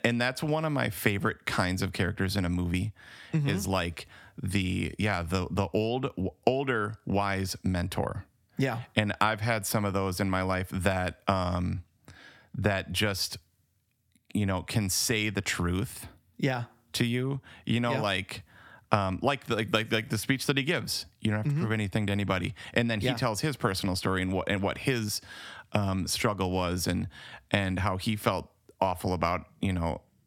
and that's one of my favorite kinds of characters in a movie mm-hmm. is like the yeah the the old older wise mentor. yeah and I've had some of those in my life that um that just you know can say the truth yeah. To you, you know, yeah. like, um, like, like, like, like the speech that he gives. You don't have mm-hmm. to prove anything to anybody, and then he yeah. tells his personal story and what and what his um, struggle was, and and how he felt awful about you know